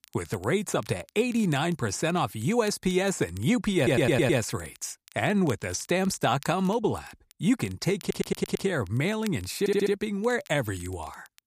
with rates up to 89% off USPS and UPS rates and with the Stamps.com mobile app. You can take care of mailing and shipping wherever you are.